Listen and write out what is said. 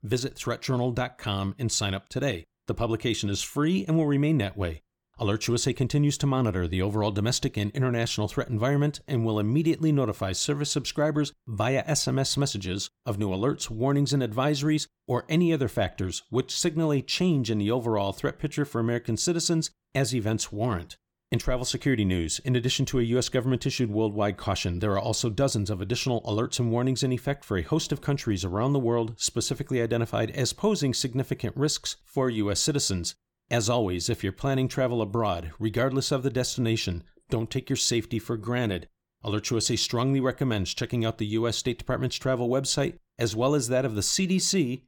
visit ThreatJournal.com and sign up today. The publication is free and will remain that way. AlertUSA continues to monitor the overall domestic and international threat environment and will immediately notify service subscribers via SMS messages of new alerts, warnings and advisories or any other factors which signal a change in the overall threat picture for American citizens as events warrant. In travel security news, in addition to a US government issued worldwide caution, there are also dozens of additional alerts and warnings in effect for a host of countries around the world specifically identified as posing significant risks for US citizens. As always, if you're planning travel abroad, regardless of the destination, don't take your safety for granted. Alert USA strongly recommends checking out the U.S. State Department's travel website, as well as that of the CDC,